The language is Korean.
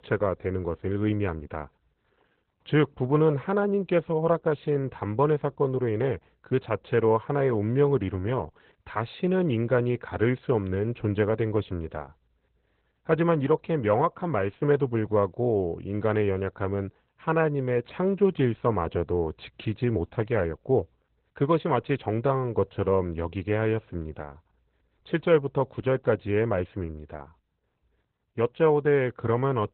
되는 것을 의미합니다. 즉, 부부는 하나님께서 허락하신 단번의 사건으로 인해 그 자체로 하나의 운명을 이루며 다시는 인간이 가를 수 없는 존재가 된 것입니다. 하지만 이렇게 명확한 말씀에도 불구하고 인간의 연약함은 하나님의 창조 질서 마저도 지키지 못하게 하였고 그것이 마치 정당한 것처럼 여기게 하였습니다. 7절부터 9절까지의 말씀입니다. 여짜오되, 그러면